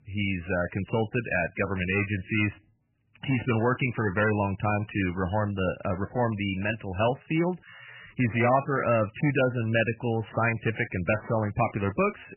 he's uh, consulted at government agencies. He's been working for a very long time to reform the, uh, reform the mental health field he's the author of two dozen medical scientific and best-selling popular books